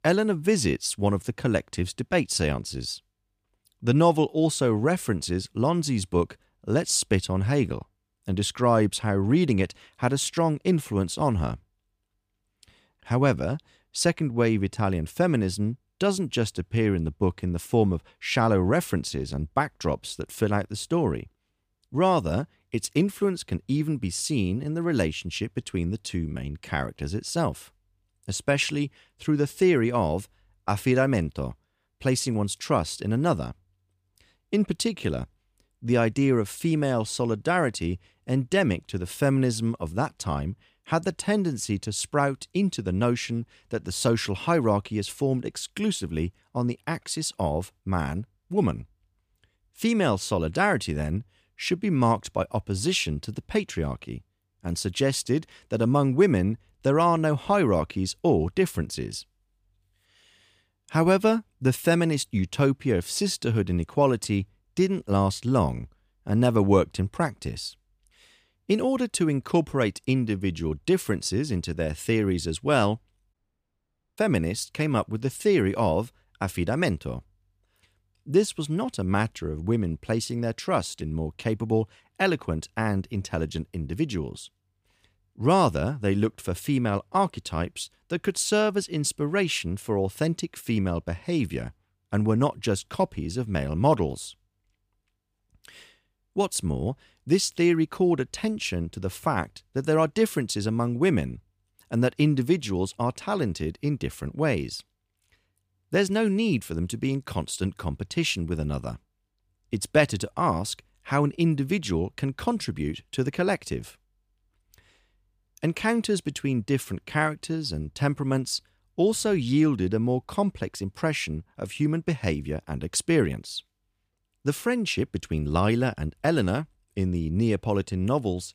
Eleanor visits one of the collective's debate seances. The novel also references Lonzi's book, Let's Spit on Hegel, and describes how reading it had a strong influence on her. However, second wave Italian feminism. Doesn't just appear in the book in the form of shallow references and backdrops that fill out the story. Rather, its influence can even be seen in the relationship between the two main characters itself, especially through the theory of affidamento, placing one's trust in another. In particular, the idea of female solidarity endemic to the feminism of that time had the tendency to sprout into the notion that the social hierarchy is formed exclusively on the axis of man woman female solidarity then should be marked by opposition to the patriarchy and suggested that among women there are no hierarchies or differences however the feminist utopia of sisterhood and equality didn't last long and never worked in practice in order to incorporate individual differences into their theories as well, feminists came up with the theory of affidamento. This was not a matter of women placing their trust in more capable, eloquent and intelligent individuals. Rather, they looked for female archetypes that could serve as inspiration for authentic female behavior and were not just copies of male models. What's more, this theory called attention to the fact that there are differences among women and that individuals are talented in different ways. There's no need for them to be in constant competition with another. It's better to ask how an individual can contribute to the collective. Encounters between different characters and temperaments also yielded a more complex impression of human behaviour and experience. The friendship between Lila and Eleanor in the Neapolitan novels